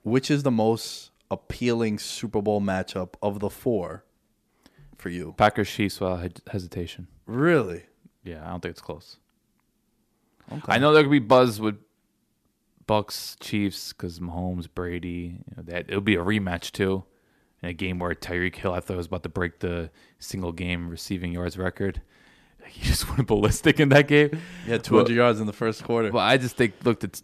which is the most appealing Super Bowl matchup of the four for you? Packers well, he- hesitation. Really? Yeah, I don't think it's close. Okay. I know there could be buzz with Bucks Chiefs because Mahomes Brady. You know, that it'll be a rematch too, in a game where Tyreek Hill I thought was about to break the single game receiving yards record. He just went ballistic in that game. He had 200 but, yards in the first quarter. Well, I just think look, the